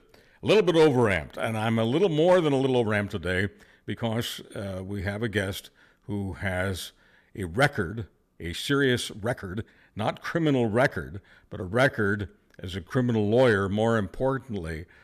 a little bit overamped. And I'm a little more than a little overamped today because uh, we have a guest who has a record—a serious record, not criminal record, but a record as a criminal lawyer. More importantly.